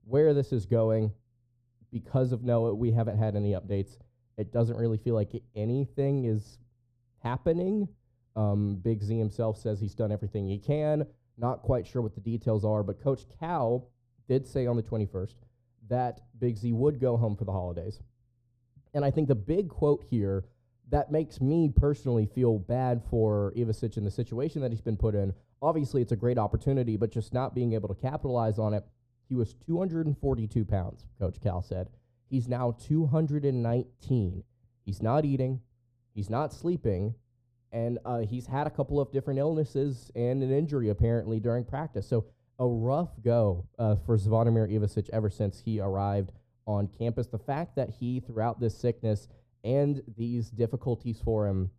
where this is going because of Noah, we haven't had any updates. It doesn't really feel like anything is happening. Um, big Z himself says he's done everything he can. Not quite sure what the details are, but Coach Cal did say on the 21st that Big Z would go home for the holidays. And I think the big quote here that makes me personally feel bad for Ivasic in the situation that he's been put in obviously, it's a great opportunity, but just not being able to capitalize on it. He was 242 pounds, Coach Cal said. He's now 219. He's not eating. He's not sleeping. And uh, he's had a couple of different illnesses and an injury, apparently, during practice. So, a rough go uh, for Zvonimir Ivasic ever since he arrived on campus. The fact that he, throughout this sickness and these difficulties for him,